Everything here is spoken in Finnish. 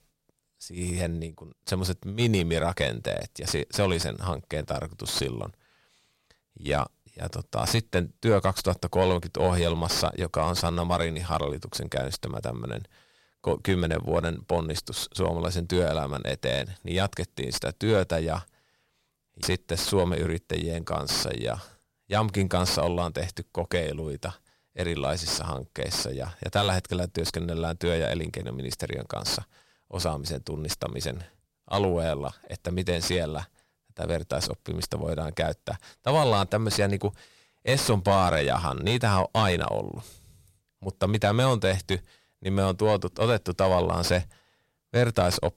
siihen niin semmoiset minimirakenteet ja se, se, oli sen hankkeen tarkoitus silloin. Ja, ja tota, sitten Työ 2030-ohjelmassa, joka on Sanna Marinin hallituksen käynnistämä tämmöinen kymmenen vuoden ponnistus suomalaisen työelämän eteen, niin jatkettiin sitä työtä ja sitten Suomen yrittäjien kanssa ja JAMKin kanssa ollaan tehty kokeiluita erilaisissa hankkeissa. Ja, ja Tällä hetkellä työskennellään työ- ja elinkeinoministeriön kanssa osaamisen tunnistamisen alueella, että miten siellä tätä vertaisoppimista voidaan käyttää. Tavallaan tämmöisiä niin kuin Esson baarejahan, niitähän on aina ollut. Mutta mitä me on tehty, niin me on tuotu, otettu tavallaan se